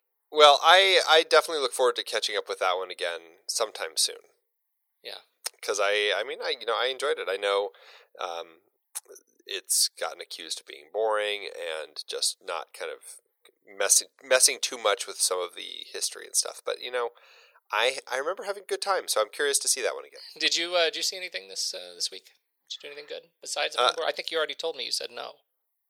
Well, I I definitely look forward to catching up with that one again sometime soon. Yeah, because I I mean I you know I enjoyed it. I know um, it's gotten accused of being boring and just not kind of messi- messing too much with some of the history and stuff. But you know. I I remember having a good time, so I'm curious to see that one again. Did you uh, Did you see anything this uh, this week? Did you do anything good besides? Uh, I think you already told me. You said no.